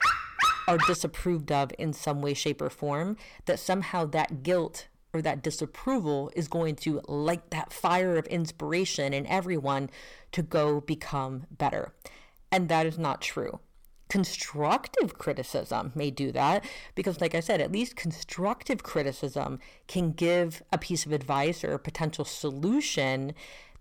are disapproved of in some way, shape, or form, that somehow that guilt or that disapproval is going to light that fire of inspiration in everyone to go become better. And that is not true. Constructive criticism may do that because, like I said, at least constructive criticism can give a piece of advice or a potential solution